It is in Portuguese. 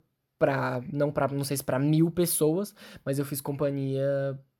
pra. Não para Não sei se pra mil pessoas, mas eu fiz companhia